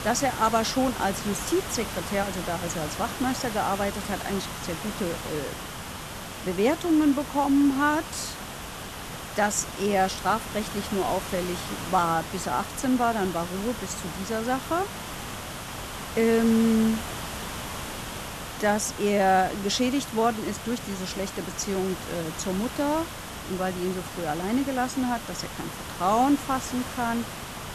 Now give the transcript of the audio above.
dass er aber schon als Justizsekretär, also da als er als Wachtmeister gearbeitet hat, eigentlich sehr gute äh, Bewertungen bekommen hat, dass er strafrechtlich nur auffällig war, bis er 18 war, dann war Ruhe bis zu dieser Sache. Ähm dass er geschädigt worden ist durch diese schlechte Beziehung zur Mutter und weil die ihn so früh alleine gelassen hat, dass er kein Vertrauen fassen kann,